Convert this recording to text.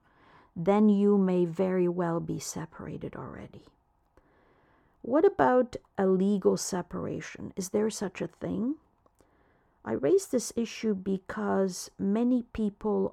Then you may very well be separated already. What about a legal separation? Is there such a thing? I raise this issue because many people